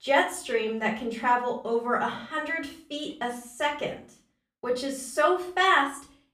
jet stream that can travel over a hundred feet a second, which is so fast